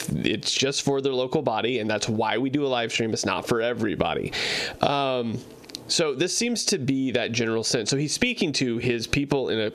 it's just for their local body, and that's why we do a live stream. It's not for everybody, um, so this seems to be that general sense. So he's speaking to his people in a